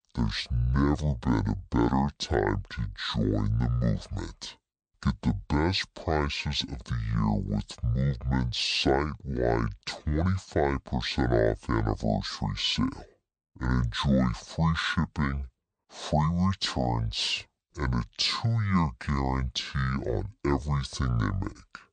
There's never been a better time to join the movement. Get the best prices of the year with Movement's site wide 25% off anniversary sale and enjoy free shipping, free returns, and a two year guarantee on everything they make.